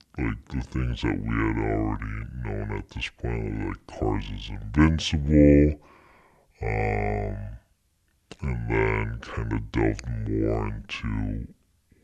like the things that we had already known at this point, like cars is invincible, um, and then kind of delved more into